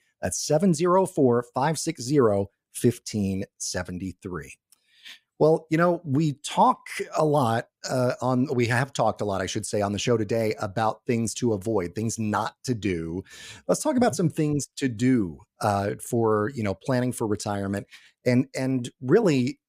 That's 704 560 1573 well you know we talk a lot uh, on we have talked a lot i should say on the show today about things to avoid things not to do let's talk about some things to do uh, for you know planning for retirement and and really